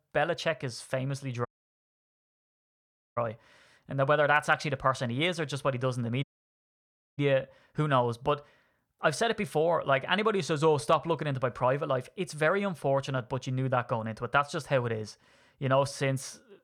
Belichick is famously dry. And whether that's actually the person he is or just what he does in the media, who knows. But i've said it before like anybody who says oh stop looking into my private life it's very unfortunate but you knew that going into it that's just how it is you know